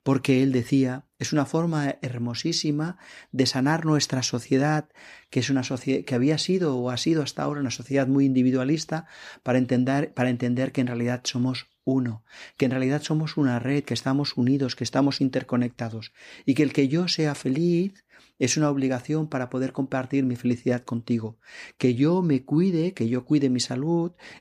Porque él decía, es una forma hermosísima de sanar nuestra sociedad que es una socia- que había sido o ha sido hasta ahora una sociedad muy individualista para entender, para entender que en realidad somos uno, que en realidad somos una red, que estamos unidos, que estamos interconectados. Y que el que yo sea feliz es una obligación para poder compartir mi felicidad contigo. Que yo me cuide, que yo cuide mi salud,